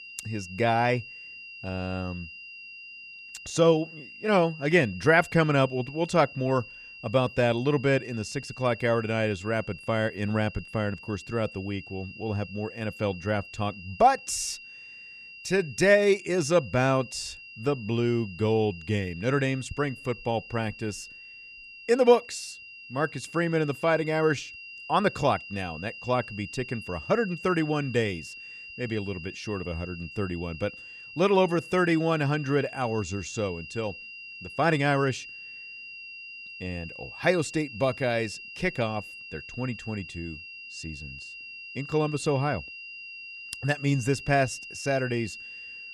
his guy. Um, so you know, again, draft coming up. We'll we'll talk more about that a little bit in the six o'clock hour tonight. As rapid fire in rapid fire, and of course throughout the week, we'll we'll have more NFL draft talk. But today is about the blue gold game. Notre Dame spring football practice in the books. Marcus Freeman and the Fighting Irish on the clock now, and that clock could be ticking for 131 days, maybe a little bit short of 131, but. Little over thirty-one hundred hours or so until the Fighting Irish and Ohio State Buckeyes kick off their twenty twenty-two seasons in Columbus, Ohio. And that means this past Saturday's